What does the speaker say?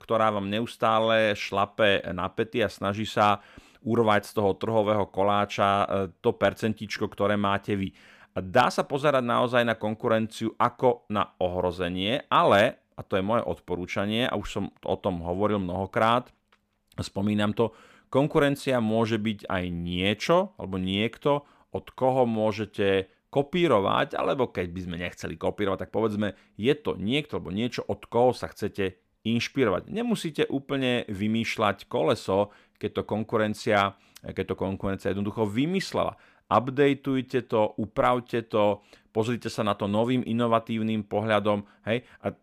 vám neustále šlape napety a snaží sa urvať z toho trhového koláča to percentičko, ktoré máte vy. Dá sa pozerať naozaj na konkurenciu ako na ohrozenie, ale, a to je moje odporúčanie, a už som o tom hovoril mnohokrát, spomínam to, konkurencia môže byť aj niečo, alebo niekto, od koho môžete kopírovať, alebo keď by sme nechceli kopírovať, tak povedzme, je to niekto alebo niečo, od koho sa chcete inšpirovať. Nemusíte úplne vymýšľať koleso, keď to, konkurencia, keď to konkurencia, jednoducho vymyslela. Updateujte to, upravte to, pozrite sa na to novým inovatívnym pohľadom. Hej? A